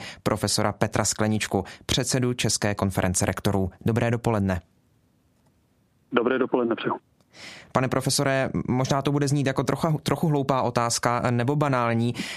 profesora Petra Skleničku, předsedu České konference rektorů. Dobré dopoledne. Dobré dopoledne přeju. Pane profesore, možná to bude znít jako trocha, trochu hloupá otázka nebo banální,